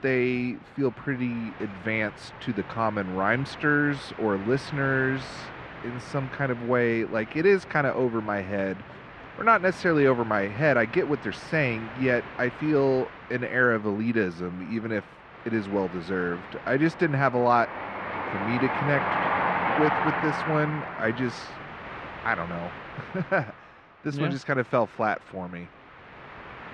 they feel pretty advanced to the common rhymesters or listeners in some kind of way, like it is kind of over my head. Or not necessarily over my head. I get what they're saying, yet I feel an air of elitism even if it is well deserved. I just didn't have a lot for me to connect with with this one. I just I don't know. this yeah. one just kind of fell flat for me.